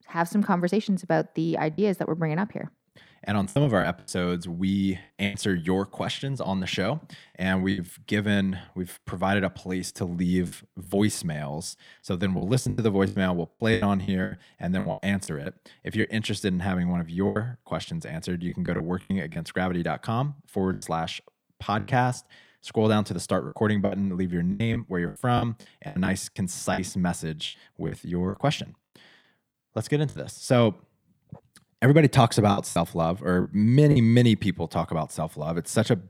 have some conversations about the ideas that we're bringing up here. And on some of our episodes, we answer your questions on the show. And we've given, we've provided a place to leave voicemails. So then we'll listen to the voicemail, we'll play it on here, and then we'll answer it. If you're interested in having one of your questions answered, you can go to workingagainstgravity.com forward slash podcast, scroll down to the start recording button, leave your name, where you're from, and a nice concise message with your question. Let's get into this. So, Everybody talks about self love, or many, many people talk about self love. It's such a